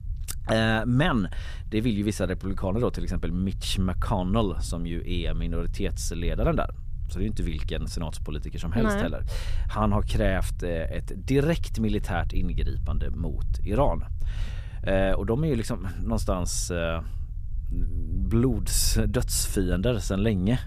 Eh, men det vill ju vissa republikaner då, till exempel Mitch McConnell som ju är minoritetsledaren där. Så det är ju inte vilken senatspolitiker som helst Nej. heller. Han har krävt eh, ett direkt militärt ingripande mot Iran. Eh, och de är ju liksom någonstans eh, blodsdödsfiender sedan länge, mm.